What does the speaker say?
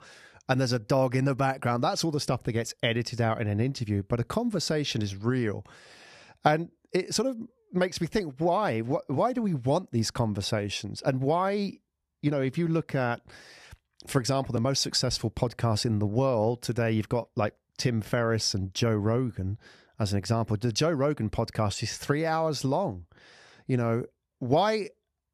and there's a dog in the background. That's all the stuff that gets edited out in an interview, but a conversation is real. And it sort of makes me think why? Why do we want these conversations? And why, you know, if you look at for example, the most successful podcast in the world today, you've got like tim ferriss and joe rogan, as an example. the joe rogan podcast is three hours long. you know, why